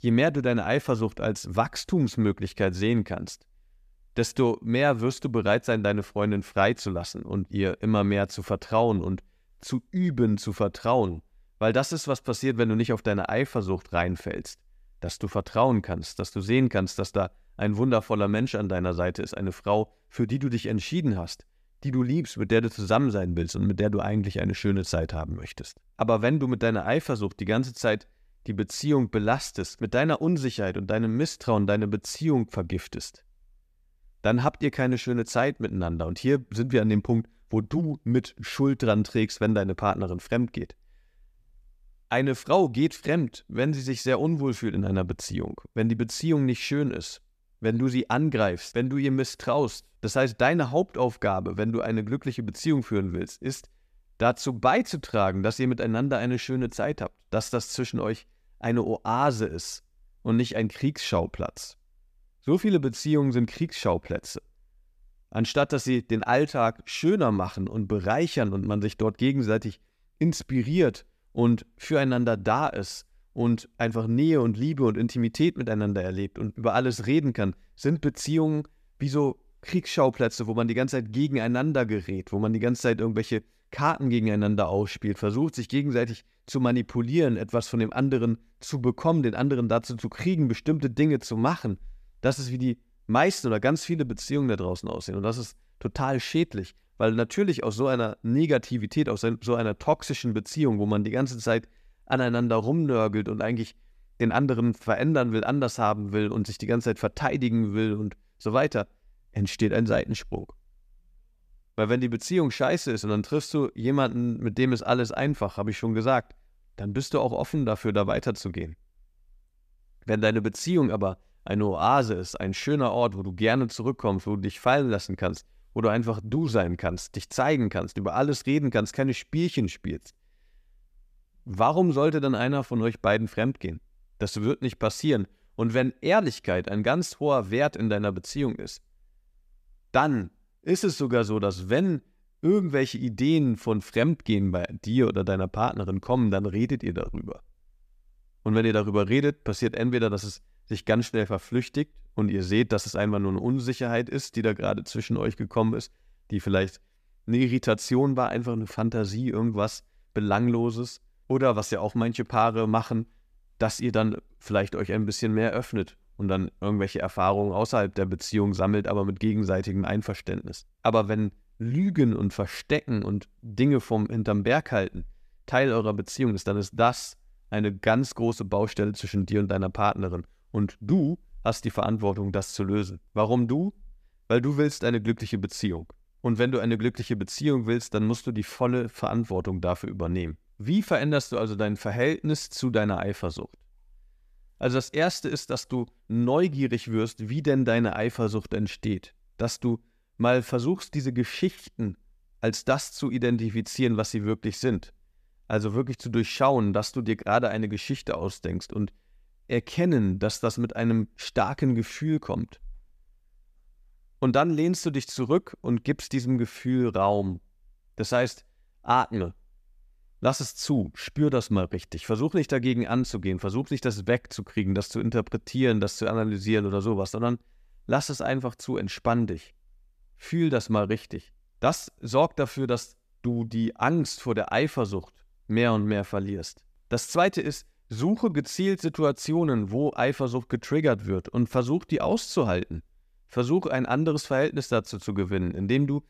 Je mehr du deine Eifersucht als Wachstumsmöglichkeit sehen kannst, desto mehr wirst du bereit sein, deine Freundin frei zu lassen und ihr immer mehr zu vertrauen und zu üben, zu vertrauen. Weil das ist, was passiert, wenn du nicht auf deine Eifersucht reinfällst. Dass du vertrauen kannst, dass du sehen kannst, dass da ein wundervoller Mensch an deiner Seite ist, eine Frau, für die du dich entschieden hast, die du liebst, mit der du zusammen sein willst und mit der du eigentlich eine schöne Zeit haben möchtest. Aber wenn du mit deiner Eifersucht die ganze Zeit die Beziehung belastest, mit deiner Unsicherheit und deinem Misstrauen deine Beziehung vergiftest, dann habt ihr keine schöne Zeit miteinander. Und hier sind wir an dem Punkt, wo du mit Schuld dran trägst, wenn deine Partnerin fremd geht. Eine Frau geht fremd, wenn sie sich sehr unwohl fühlt in einer Beziehung, wenn die Beziehung nicht schön ist, wenn du sie angreifst, wenn du ihr misstraust. Das heißt, deine Hauptaufgabe, wenn du eine glückliche Beziehung führen willst, ist dazu beizutragen, dass ihr miteinander eine schöne Zeit habt, dass das zwischen euch, eine Oase ist und nicht ein Kriegsschauplatz. So viele Beziehungen sind Kriegsschauplätze. Anstatt dass sie den Alltag schöner machen und bereichern und man sich dort gegenseitig inspiriert und füreinander da ist und einfach Nähe und Liebe und Intimität miteinander erlebt und über alles reden kann, sind Beziehungen wie so Kriegsschauplätze, wo man die ganze Zeit gegeneinander gerät, wo man die ganze Zeit irgendwelche Karten gegeneinander ausspielt, versucht sich gegenseitig zu manipulieren, etwas von dem anderen zu bekommen, den anderen dazu zu kriegen, bestimmte Dinge zu machen. Das ist wie die meisten oder ganz viele Beziehungen da draußen aussehen. Und das ist total schädlich, weil natürlich aus so einer Negativität, aus so einer toxischen Beziehung, wo man die ganze Zeit aneinander rumnörgelt und eigentlich den anderen verändern will, anders haben will und sich die ganze Zeit verteidigen will und so weiter, entsteht ein Seitensprung weil wenn die Beziehung scheiße ist und dann triffst du jemanden mit dem es alles einfach habe ich schon gesagt dann bist du auch offen dafür da weiterzugehen wenn deine Beziehung aber eine Oase ist ein schöner Ort wo du gerne zurückkommst wo du dich fallen lassen kannst wo du einfach du sein kannst dich zeigen kannst über alles reden kannst keine Spielchen spielst warum sollte dann einer von euch beiden fremd gehen das wird nicht passieren und wenn Ehrlichkeit ein ganz hoher Wert in deiner Beziehung ist dann ist es sogar so, dass wenn irgendwelche Ideen von Fremdgehen bei dir oder deiner Partnerin kommen, dann redet ihr darüber. Und wenn ihr darüber redet, passiert entweder, dass es sich ganz schnell verflüchtigt und ihr seht, dass es einfach nur eine Unsicherheit ist, die da gerade zwischen euch gekommen ist, die vielleicht eine Irritation war, einfach eine Fantasie, irgendwas Belangloses, oder was ja auch manche Paare machen, dass ihr dann vielleicht euch ein bisschen mehr öffnet. Und dann irgendwelche Erfahrungen außerhalb der Beziehung sammelt, aber mit gegenseitigem Einverständnis. Aber wenn Lügen und Verstecken und Dinge vom hinterm Berg halten Teil eurer Beziehung ist, dann ist das eine ganz große Baustelle zwischen dir und deiner Partnerin. Und du hast die Verantwortung, das zu lösen. Warum du? Weil du willst eine glückliche Beziehung. Und wenn du eine glückliche Beziehung willst, dann musst du die volle Verantwortung dafür übernehmen. Wie veränderst du also dein Verhältnis zu deiner Eifersucht? Also das Erste ist, dass du neugierig wirst, wie denn deine Eifersucht entsteht. Dass du mal versuchst, diese Geschichten als das zu identifizieren, was sie wirklich sind. Also wirklich zu durchschauen, dass du dir gerade eine Geschichte ausdenkst und erkennen, dass das mit einem starken Gefühl kommt. Und dann lehnst du dich zurück und gibst diesem Gefühl Raum. Das heißt, atme. Lass es zu, spür das mal richtig. Versuch nicht dagegen anzugehen, versuch nicht das wegzukriegen, das zu interpretieren, das zu analysieren oder sowas, sondern lass es einfach zu, entspann dich. Fühl das mal richtig. Das sorgt dafür, dass du die Angst vor der Eifersucht mehr und mehr verlierst. Das zweite ist, suche gezielt Situationen, wo Eifersucht getriggert wird und versuch die auszuhalten. Versuch ein anderes Verhältnis dazu zu gewinnen, indem du